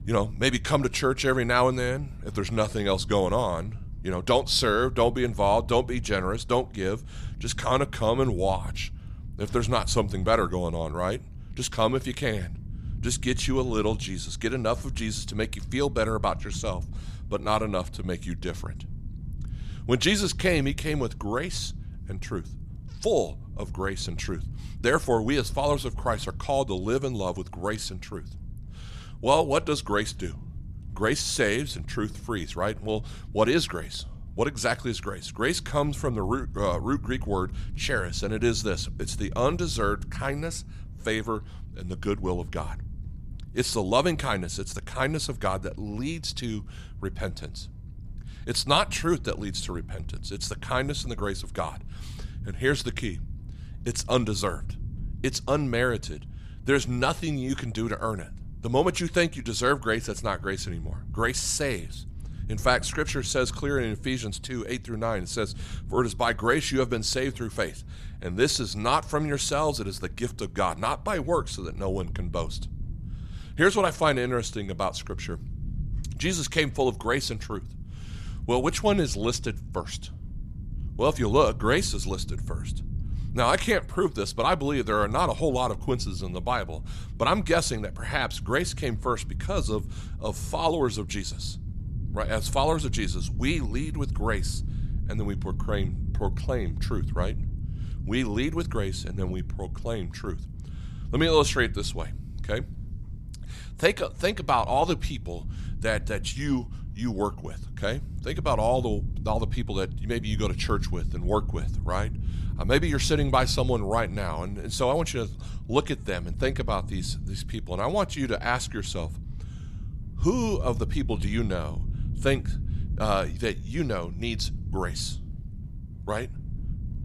You know maybe come to church every now and then if there's nothing else going on. You know, don't serve, don't be involved, don't be generous, don't give. Just kind of come and watch if there's not something better going on, right? Just come if you can. Just get you a little Jesus. Get enough of Jesus to make you feel better about yourself, but not enough to make you different. When Jesus came, he came with grace and truth, full of grace and truth. Therefore, we as followers of Christ are called to live in love with grace and truth. Well, what does grace do? grace saves and truth frees right well what is grace what exactly is grace grace comes from the root, uh, root greek word charis and it is this it's the undeserved kindness favor and the goodwill of god it's the loving kindness it's the kindness of god that leads to repentance it's not truth that leads to repentance it's the kindness and the grace of god and here's the key it's undeserved it's unmerited there's nothing you can do to earn it the moment you think you deserve grace, that's not grace anymore. Grace saves. In fact, Scripture says clear in Ephesians 2, 8 through 9, it says, For it is by grace you have been saved through faith. And this is not from yourselves, it is the gift of God, not by works, so that no one can boast. Here's what I find interesting about Scripture. Jesus came full of grace and truth. Well, which one is listed first? Well, if you look, grace is listed first now i can't prove this but i believe there are not a whole lot of quinces in the bible but i'm guessing that perhaps grace came first because of, of followers of jesus right as followers of jesus we lead with grace and then we proclaim, proclaim truth right we lead with grace and then we proclaim truth let me illustrate it this way okay think think about all the people that that you you work with okay think about all the all the people that maybe you go to church with and work with right uh, maybe you're sitting by someone right now and, and so i want you to look at them and think about these these people and i want you to ask yourself who of the people do you know think uh that you know needs grace right